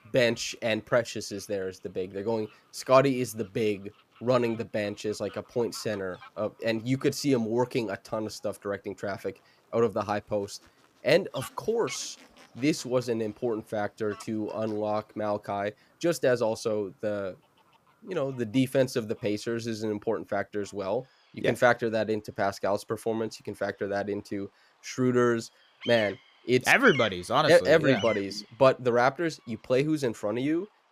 bench, and Precious is there as the big. They're going Scotty is the big running the bench as like a point center of and you could see him working a ton of stuff directing traffic out of the high post. And of course, this was an important factor to unlock Malchi, just as also the you know, the defense of the Pacers is an important factor as well. You yep. can factor that into Pascal's performance. You can factor that into Schroeder's. Man, it's everybody's, honestly. Everybody's. Yeah. But the Raptors, you play who's in front of you.